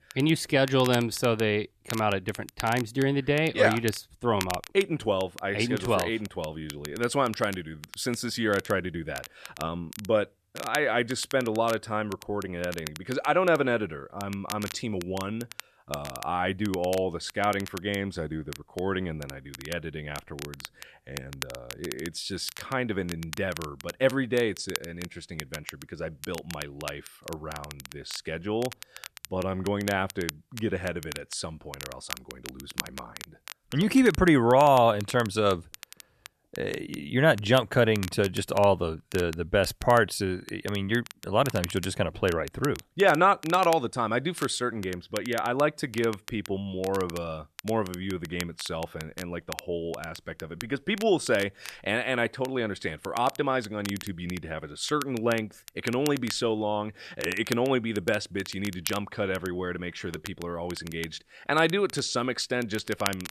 And you schedule them so they come out at different times during the day yeah. or you just throw them up? Eight and twelve. I eight and twelve. For eight and twelve usually that's why I'm trying to do since this year I tried to do that. Um but I, I just spend a lot of time recording and editing because I don't have an editor. I'm I'm a team of one uh, i do all the scouting for games i do the recording and then i do the editing afterwards and uh, it's just kind of an endeavor but every day it's an interesting adventure because i built my life around this schedule but i'm going to have to get ahead of it at some point or else i'm going to lose my mind and you keep it pretty raw in terms of uh, you're not jump cutting to just all the the, the best parts i mean you're a lot of times you'll just kind of play right through. Yeah, not not all the time. I do for certain games, but yeah, I like to give people more of a more of a view of the game itself and and like the whole aspect of it because people will say, and, and I totally understand, for optimizing on YouTube, you need to have it a certain length. It can only be so long. It can only be the best bits. You need to jump cut everywhere to make sure that people are always engaged. And I do it to some extent. Just if I'm